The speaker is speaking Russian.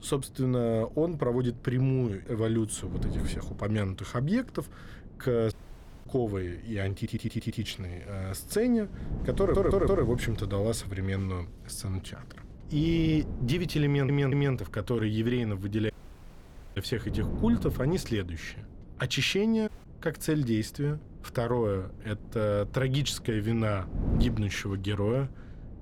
собственно, он проводит прямую эволюцию вот этих всех упомянутых объектов к средневековой и античной сцене, которая, в общем-то, дала современную сцену театра. И девять элементов, которые евреинов выделяет для всех этих культов, они следующие: очищение как цель действия; второе – это трагическая вина гибнущего героя.